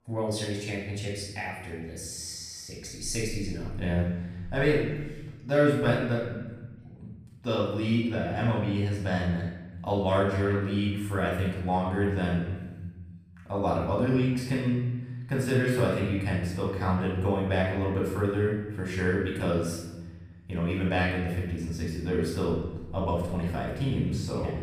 world series championships after the 60s 60s and up yeah i mean there's been the the league the mob has been a larger league for I think longer than a lot of other leagues can consider. So I think you can still count it going back a little bit further for sure. Because you know even back in the fifties and sixties there was still above twenty five teams. So yeah.